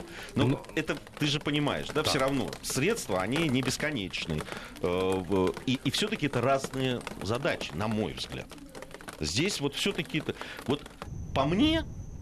но, но... это ты же понимаешь, да, да? Все равно средства они не бесконечные, и, и все-таки это разные задачи. На мой взгляд, здесь вот все-таки то, вот по мне